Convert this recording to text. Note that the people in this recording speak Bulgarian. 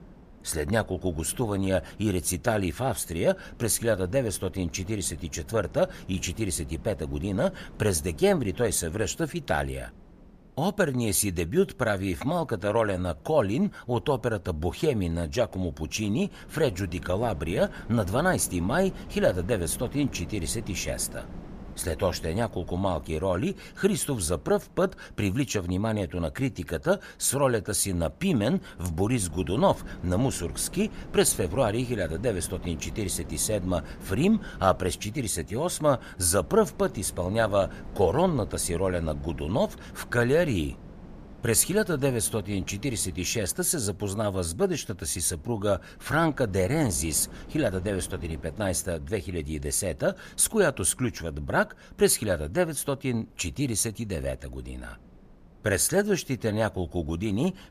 След няколко гостувания и рецитали в Австрия през 1944 и 1945 година, през декември той се връща в Италия. Оперният си дебют прави в малката роля на Колин от операта Бохеми на Джакомо Почини в Ди Калабрия на 12 май 1946. След още няколко малки роли, Христов за пръв път привлича вниманието на критиката с ролята си на Пимен в Борис Годунов на Мусургски през февруари 1947 в Рим, а през 1948 за пръв път изпълнява коронната си роля на Годунов в Калярии. През 1946 се запознава с бъдещата си съпруга Франка Дерензис 1915-2010, с която сключват брак през 1949 година. През следващите няколко години